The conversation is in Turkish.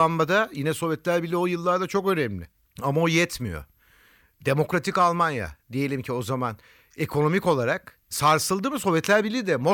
yine Sovyetler Birliği o yıllarda çok önemli. Ama o yetmiyor. Demokratik Almanya diyelim ki o zaman ekonomik olarak sarsıldı mı Sovyetler Birliği de